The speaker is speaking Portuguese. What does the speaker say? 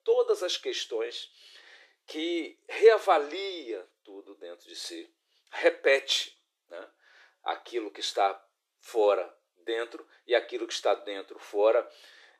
todas as questões que reavalia tudo dentro de si, repete né? aquilo que está fora dentro e aquilo que está dentro fora,